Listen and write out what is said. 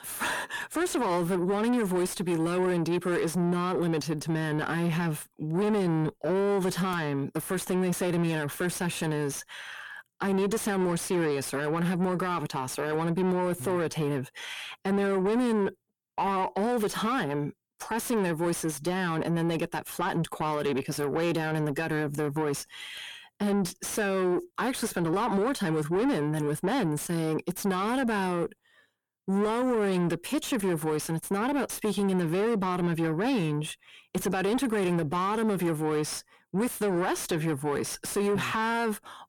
first of all the wanting your voice to be lower and deeper is not limited to men i have women all the time the first thing they say to me in our first session is i need to sound more serious or i want to have more gravitas or i want to be more authoritative mm-hmm. and there are women all, all the time Pressing their voices down, and then they get that flattened quality because they're way down in the gutter of their voice. And so I actually spend a lot more time with women than with men saying it's not about lowering the pitch of your voice, and it's not about speaking in the very bottom of your range, it's about integrating the bottom of your voice. With the rest of your voice. So you have